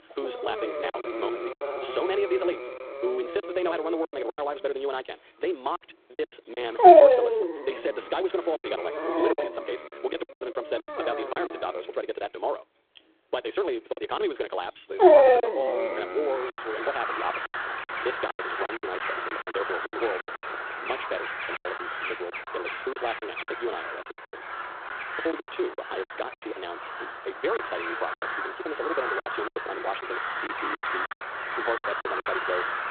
who's laughing now moment because so many of these elites who insist that they know how to run the world and they can run our lives better than you and I can, they mocked. This man mercilessly. They said the sky was going to fall if he got elected, L- literally in some cases. We'll get to what President Trump said about the environment at Davos. We'll try to get to that tomorrow. But they certainly thought the economy was going to collapse. They said the markets are going to fall. We're going to have wars. We're, and what happened? The opposite. This guy has run the United States and, and therefore, run the world in many ways much better than all of these liberal elites who's laughing now I think you and I are that's who, who is before we go to I have got to announce a a very exciting new project we've been keeping this a little bit under wraps you'll notice that I'm in Washington DC this week in part that's because I'm excited to go